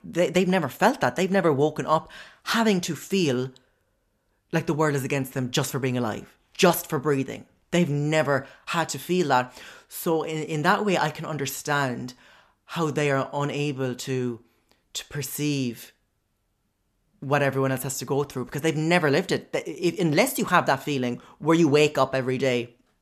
they, they've never felt that they've never woken up having to feel like the world is against them just for being alive just for breathing they've never had to feel that so in in that way i can understand how they are unable to to perceive what everyone else has to go through because they've never lived it. Unless you have that feeling where you wake up every day